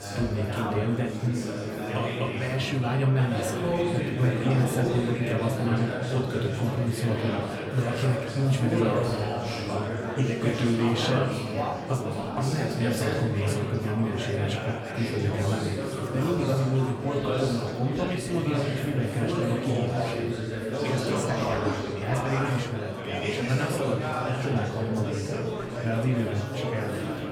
tudnék kint élni, de a, a, belső vágyam nem visz ki. Mert, mert ilyen szempontból inkább azt mondom, hogy ott kötök kompromisszumot, nem itt. De akinek nincs meg ez a, az idekötődése, az, lehet, hogy nem szabad kompromisszumot kötni a minőségben, és akkor külföldre kell mennie. De mindig azon múlik, hogy hol kötöd meg a kompromisszumodat, és miben keresed meg a kihívásaidat. És ezt tisztán kell látni, ehhez pedig önismeret kell, és ebben nem szabad sumálkolni magunk előtt, mert az idő megy, csak elmegy vele.